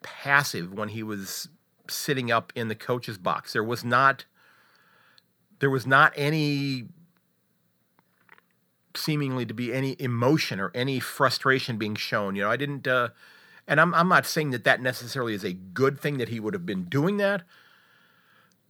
passive when he was sitting up in the coach's box there was not there was not any seemingly to be any emotion or any frustration being shown you know i didn't uh and i'm i'm not saying that that necessarily is a good thing that he would have been doing that